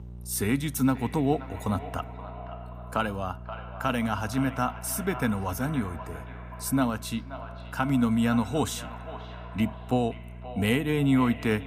、誠実なことを行った。彼は彼が始めたすべての技において、すなわち神の宮の奉仕立法、命令において